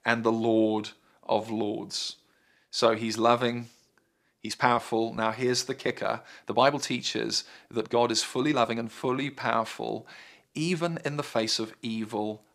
and the lord of lords so he's loving he's powerful now here's the kicker the bible teaches that god is fully loving and fully powerful even in the face of evil